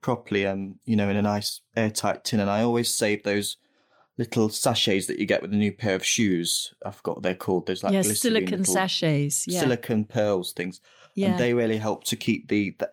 properly, and, you know, in a nice airtight tin. And I always save those little sachets that you get with a new pair of shoes. I forgot what they're called those like yeah, silicon sachets, silicon yeah. pearls things. Yeah. And they really help to keep the the